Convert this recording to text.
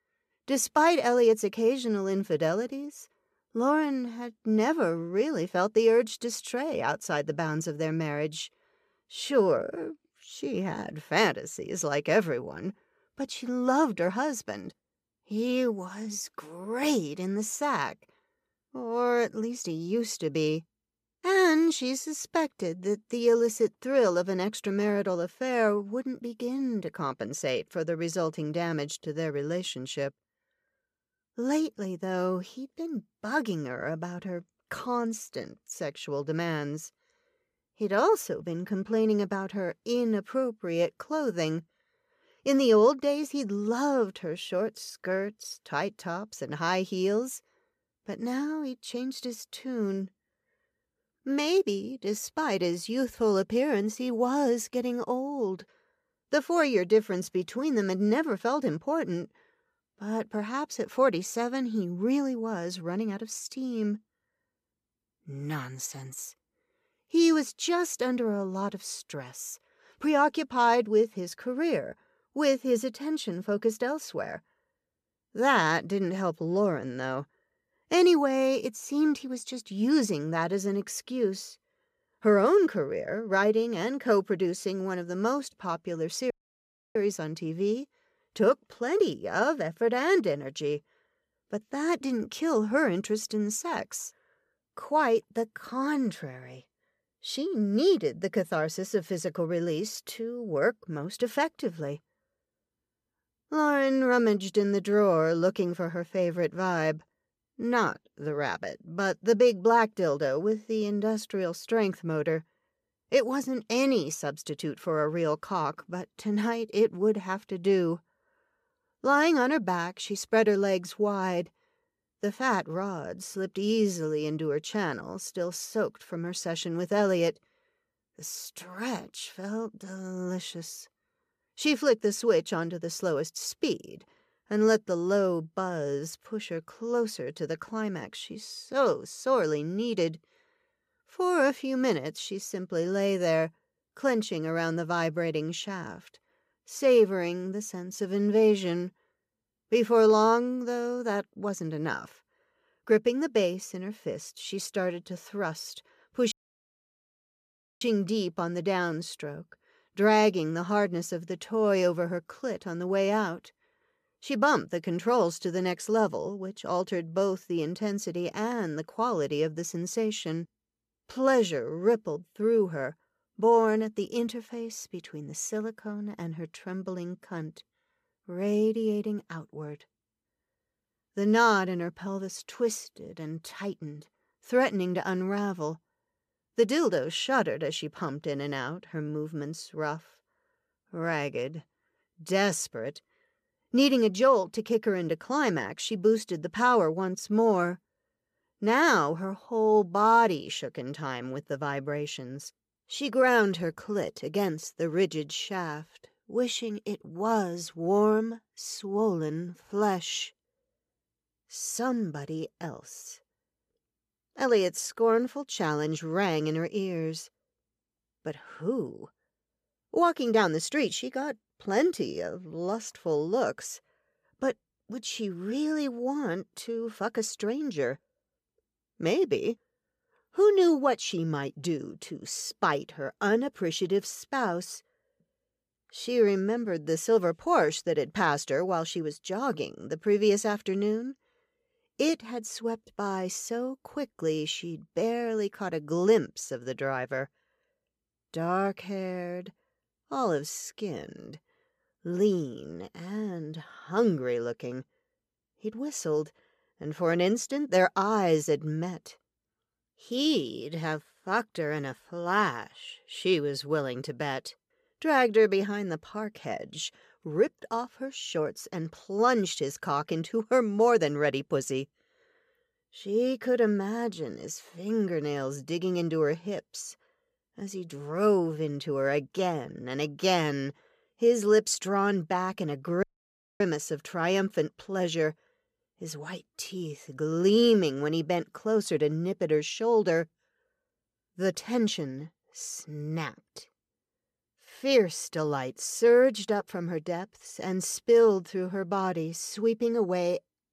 despite elliot's occasional infidelities, lauren had never really felt the urge to stray outside the bounds of their marriage. sure, she had fantasies like everyone, but she loved her husband. he was great in the sack, or at least he used to be. And she suspected that the illicit thrill of an extramarital affair wouldn't begin to compensate for the resulting damage to their relationship. Lately, though, he'd been bugging her about her constant sexual demands. He'd also been complaining about her inappropriate clothing. In the old days he'd loved her short skirts, tight tops, and high heels, but now he'd changed his tune. Maybe, despite his youthful appearance, he was getting old. The four-year difference between them had never felt important, but perhaps at forty-seven he really was running out of steam. Nonsense. He was just under a lot of stress, preoccupied with his career, with his attention focused elsewhere. That didn't help Lauren, though. Anyway, it seemed he was just using that as an excuse. Her own career, writing and co producing one of the most popular series on TV, took plenty of effort and energy. But that didn't kill her interest in sex. Quite the contrary. She needed the catharsis of physical release to work most effectively. Lauren rummaged in the drawer looking for her favorite vibe not the rabbit but the big black dildo with the industrial strength motor it wasn't any substitute for a real cock but tonight it would have to do lying on her back she spread her legs wide the fat rod slipped easily into her channel still soaked from her session with elliot the stretch felt delicious she flicked the switch onto the slowest speed and let the low buzz push her closer to the climax she so sorely needed for a few minutes she simply lay there clenching around the vibrating shaft savoring the sense of invasion before long though that wasn't enough gripping the base in her fist she started to thrust pushing deep on the downstroke dragging the hardness of the toy over her clit on the way out she bumped the controls to the next level, which altered both the intensity and the quality of the sensation. Pleasure rippled through her, born at the interface between the silicone and her trembling cunt, radiating outward. The nod in her pelvis twisted and tightened, threatening to unravel the dildo shuddered as she pumped in and out, her movements rough, ragged, desperate. Needing a jolt to kick her into climax, she boosted the power once more. Now her whole body shook in time with the vibrations. She ground her clit against the rigid shaft, wishing it was warm, swollen flesh. Somebody else. Elliot's scornful challenge rang in her ears. But who? Walking down the street she got. Plenty of lustful looks, but would she really want to fuck a stranger? Maybe. Who knew what she might do to spite her unappreciative spouse? She remembered the silver Porsche that had passed her while she was jogging the previous afternoon. It had swept by so quickly she'd barely caught a glimpse of the driver. Dark haired, olive skinned, Lean and hungry looking. He'd whistled, and for an instant their eyes had met. He'd have fucked her in a flash, she was willing to bet, dragged her behind the park hedge, ripped off her shorts, and plunged his cock into her more than ready pussy. She could imagine his fingernails digging into her hips as he drove into her again and again. His lips drawn back in a grimace of triumphant pleasure his white teeth gleaming when he bent closer to Nipeter's shoulder the tension snapped fierce delight surged up from her depths and spilled through her body sweeping away